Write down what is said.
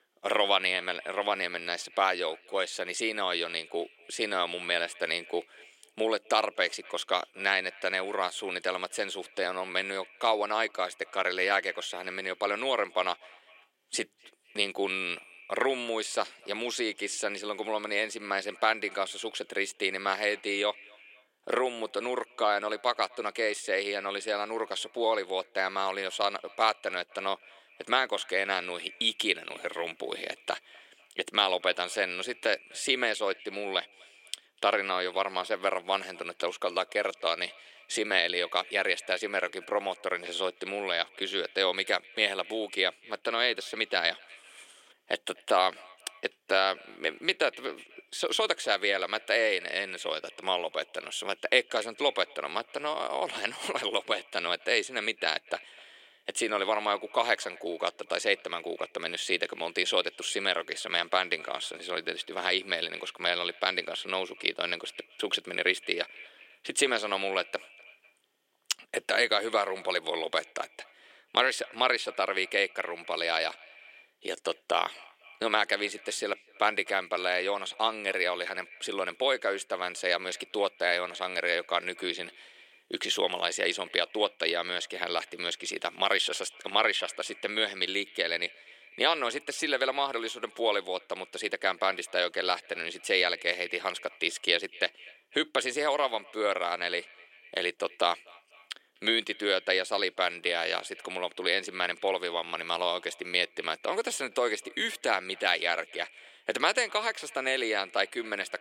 Rovaniemen näissä pääjoukkoissa, niin siinä on jo niin kuin, siinä on mun mielestä niin kuin mulle tarpeeksi, koska näin, että ne urasuunnitelmat sen suhteen on mennyt jo kauan aikaa sitten Karille jääkekossa hän meni jo paljon nuorempana sitten niin kuin rummuissa ja musiikissa, niin silloin kun mulla meni ensimmäisen bändin kanssa sukset ristiin, niin mä heitin jo rummut nurkkaan ja ne oli pakattuna keisseihin ja ne oli siellä nurkassa puoli vuotta ja mä olin jo päättänyt, että, no, että mä en koske enää noihin ikinä noihin rumpuihin, että, että mä lopetan sen. No sitten Sime soitti mulle, tarina on jo varmaan sen verran vanhentunut, että uskaltaa kertoa, niin Sime eli joka järjestää Simerokin promottorin, niin se soitti mulle ja kysyi, että joo, mikä miehellä buuki mä, että no ei tässä mitään ja että tota, että me, mitä, että, sä vielä? Mä että ei, en, en soita, että mä oon lopettanut. Sä, mä että nyt lopettanut. Mä että no olen, olen lopettanut, että ei siinä mitään, että, että, siinä oli varmaan joku kahdeksan kuukautta tai seitsemän kuukautta mennyt siitä, kun me oltiin soitettu Simerokissa meidän bändin kanssa. Niin se oli tietysti vähän ihmeellinen, koska meillä oli bändin kanssa nousukiito ennen kuin sukset meni ristiin sitten Simen sanoi mulle, että, että eikä hyvä rumpali voi lopettaa, että Marissa, Marissa tarvii keikkarumpalia ja ja tota, No mä kävin sitten siellä bändikämpällä ja Joonas Angeria oli hänen silloinen poikaystävänsä ja myöskin tuottaja Joonas Angeria, joka on nykyisin yksi suomalaisia isompia tuottajia myöskin. Hän lähti myöskin siitä Marishasta, sitten myöhemmin liikkeelle, Ni, niin, annoin sitten sille vielä mahdollisuuden puoli vuotta, mutta siitäkään bändistä ei oikein lähtenyt. Niin sitten sen jälkeen heitin hanskat tiskiin ja sitten hyppäsin siihen oravan pyörään, eli, eli tota, myyntityötä ja salibändiä ja sitten kun mulla tuli ensimmäinen polvivamma, niin mä aloin oikeasti miettimään, että onko tässä nyt oikeasti yhtään mitään järkeä. Että mä teen 84- tai kymmenestä